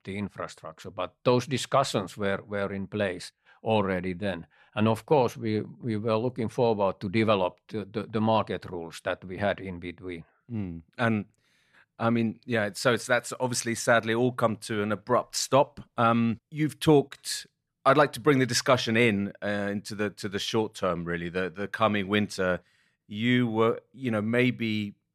the infrastructure, but those discussions were, were in place already then. And of course, we, we were looking forward to develop the, the market rules that we had in between. Mm. And I mean, yeah. So it's, that's obviously sadly all come to an abrupt stop. Um, you've talked. I'd like to bring the discussion in uh, into the to the short term, really, the the coming winter. You were, you know, maybe